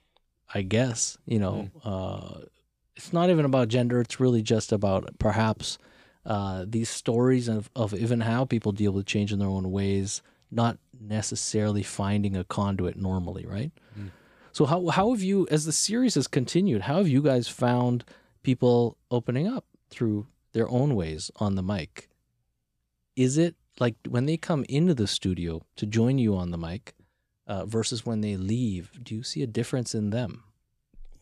I guess, you know, mm. uh, it's not even about gender, it's really just about perhaps. Uh, these stories of, of even how people deal with change in their own ways, not necessarily finding a conduit normally, right? Mm. So, how, how have you, as the series has continued, how have you guys found people opening up through their own ways on the mic? Is it like when they come into the studio to join you on the mic uh, versus when they leave, do you see a difference in them?